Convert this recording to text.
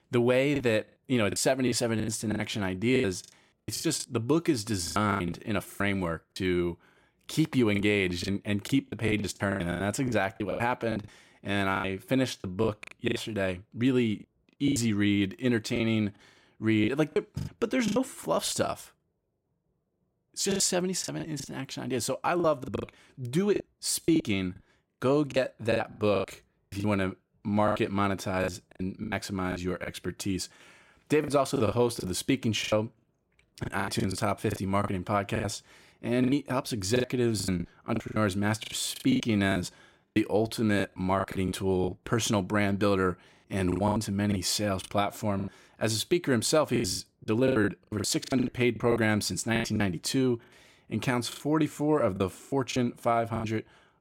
The way that, you know, it's 77 instant action ideas, it's just the book is designed in a framework to keep you engaged and, and keep the pages turning. And that's exactly what happened. And I finished the book yesterday, really easy read, entertaining read. Like there, but there's no fluff stuff. It's just 77 instant action ideas. So I love the book. Do it speaking. Go get that book if you want to market, monetize, and maximize your expertise. David's also the host of The Speaking Show, an iTunes top 50 marketing podcast. And he helps executives and entrepreneurs master speaking as the ultimate marketing tool, personal brand builder, and one to many sales platform. As a speaker himself, he's delivered over 600 paid programs since 1992 and counts 44 of the Fortune 500.